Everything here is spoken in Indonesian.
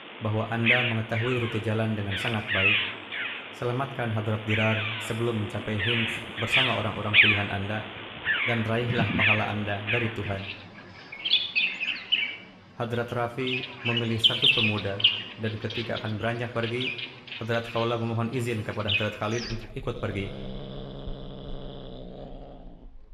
bahwa Anda mengetahui rute jalan dengan sangat baik. Selamatkan Hadrat Dirar sebelum mencapai hims bersama orang-orang pilihan Anda dan raihlah pahala Anda dari Tuhan. Hadrat Rafi memilih 100 pemuda dan ketika akan beranjak pergi, Hadrat Khawla memohon izin kepada Hadrat Khalid untuk ikut pergi